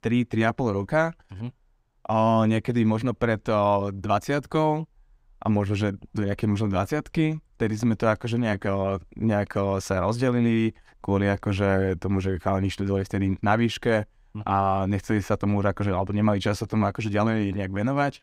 3, 3,5 roka. Uh-huh. A niekedy možno pred 20 a možno že do možno 20 tedy sme to akože nejako, nejako sa rozdelili, kvôli akože tomu, že chalani šli dolej na výške a nechceli sa tomu, už akože, alebo nemali čas sa tomu akože ďalej nejak venovať.